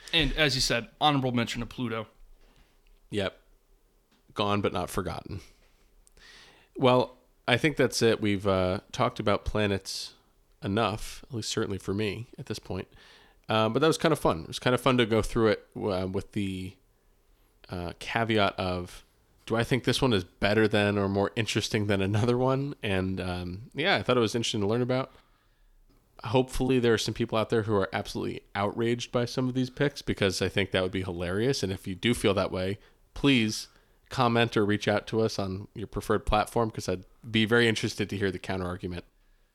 And as you said, honorable mention of Pluto. Yep. Gone, but not forgotten. Well, I think that's it. We've uh, talked about planets enough, at least certainly for me at this point. Uh, but that was kind of fun. It was kind of fun to go through it uh, with the uh, caveat of. Do I think this one is better than or more interesting than another one? And um, yeah, I thought it was interesting to learn about. Hopefully, there are some people out there who are absolutely outraged by some of these picks because I think that would be hilarious. And if you do feel that way, please comment or reach out to us on your preferred platform because I'd be very interested to hear the counter argument.